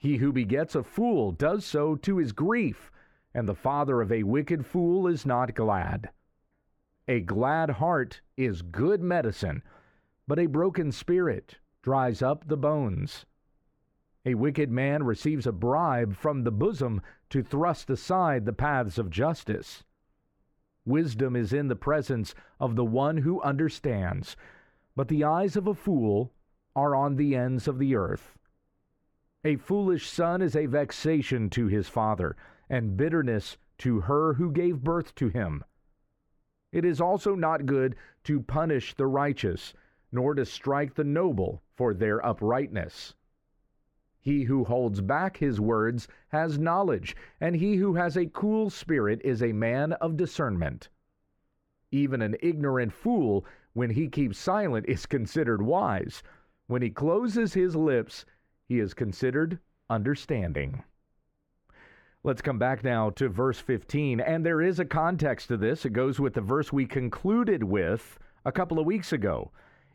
He who begets a fool does so to his grief. And the father of a wicked fool is not glad. A glad heart is good medicine, but a broken spirit dries up the bones. A wicked man receives a bribe from the bosom to thrust aside the paths of justice. Wisdom is in the presence of the one who understands, but the eyes of a fool are on the ends of the earth. A foolish son is a vexation to his father, and bitterness to her who gave birth to him. It is also not good to punish the righteous, nor to strike the noble for their uprightness. He who holds back his words has knowledge, and he who has a cool spirit is a man of discernment. Even an ignorant fool, when he keeps silent, is considered wise. When he closes his lips, is considered understanding. Let's come back now to verse 15, and there is a context to this. It goes with the verse we concluded with a couple of weeks ago.